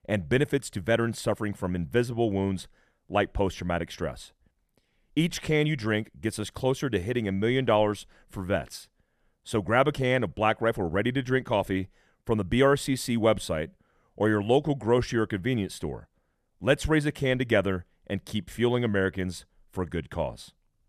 And benefits to veterans suffering from invisible wounds like post traumatic stress. Each can you drink gets us closer to hitting a million dollars for vets. So grab a can of Black Rifle ready to drink coffee from the BRCC website or your local grocery or convenience store. Let's raise a can together and keep fueling Americans for a good cause.